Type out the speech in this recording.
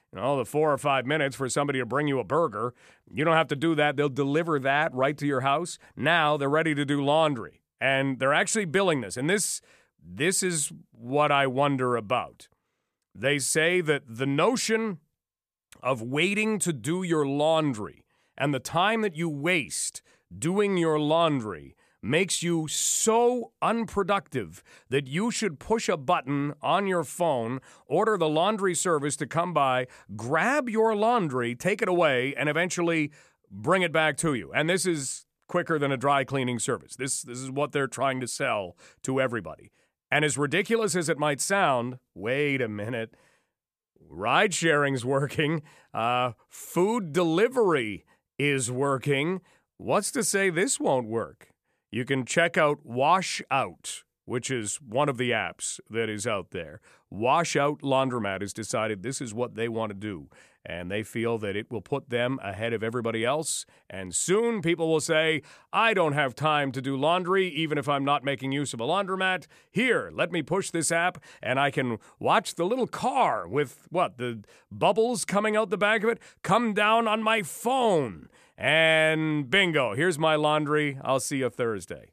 you know, the four or five minutes for somebody to bring you a burger you don't have to do that they'll deliver that right to your house now they're ready to do laundry and they're actually billing this and this this is what i wonder about they say that the notion of waiting to do your laundry and the time that you waste doing your laundry makes you so unproductive that you should push a button on your phone order the laundry service to come by grab your laundry take it away and eventually bring it back to you and this is quicker than a dry cleaning service this, this is what they're trying to sell to everybody and as ridiculous as it might sound wait a minute ride sharing's working uh food delivery is working what's to say this won't work you can check out Washout, which is one of the apps that is out there. Washout Laundromat has decided this is what they want to do, and they feel that it will put them ahead of everybody else. And soon people will say, I don't have time to do laundry, even if I'm not making use of a laundromat. Here, let me push this app, and I can watch the little car with what, the bubbles coming out the back of it, come down on my phone. And bingo, here's my laundry. I'll see you Thursday.